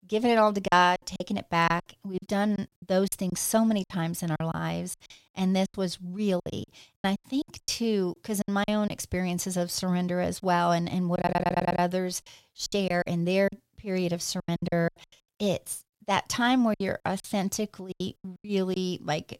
given it all to god taken it back we've done those things so many times in our lives and this was really and i think too cuz in my own experiences of surrender as well and and what others share in their Period of surrender. It's that time where you're authentically really like,